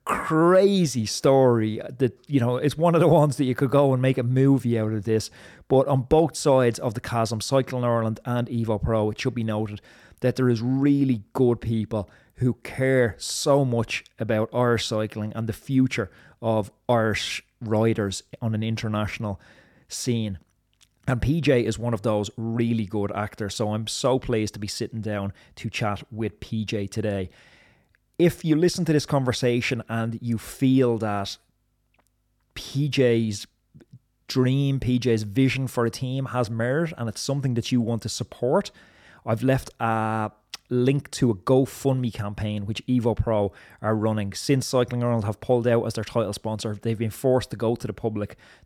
crazy story that, you know, it's one of the ones that you could go and make a movie out of this. But on both sides of the chasm, Cycling Ireland and Evo Pro, it should be noted. That there is really good people who care so much about Irish cycling and the future of Irish riders on an international scene, and PJ is one of those really good actors. So I'm so pleased to be sitting down to chat with PJ today. If you listen to this conversation and you feel that PJ's dream, PJ's vision for a team has merged, and it's something that you want to support. I've left a link to a GoFundMe campaign which Evo Pro are running since Cycling Arnold have pulled out as their title sponsor. They've been forced to go to the public